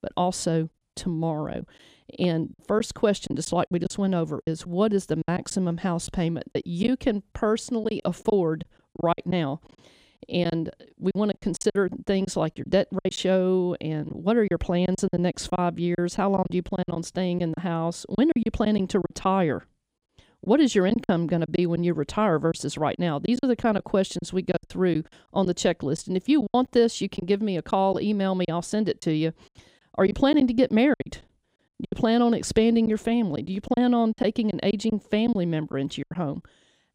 but also tomorrow. And the first question, just like we just went over, is what is the maximum house payment that you can personally afford right now? And we want to consider things like your debt ratio and what are your plans in the next five years? How long do you plan on staying in the house? When are you planning to retire? What is your income going to be when you retire versus right now? These are the kind of questions we go through on the checklist. And if you want this, you can give me a call, email me, I'll send it to you. Are you planning to get married? Do you plan on expanding your family? Do you plan on taking an aging family member into your home?